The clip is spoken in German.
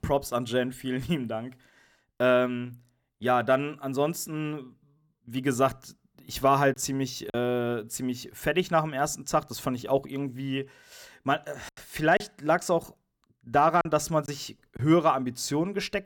Props an Jen, vielen lieben Dank. Ähm. Ja, dann ansonsten, wie gesagt, ich war halt ziemlich, äh, ziemlich fertig nach dem ersten Tag. Das fand ich auch irgendwie, man, vielleicht lag es auch daran, dass man sich höhere Ambitionen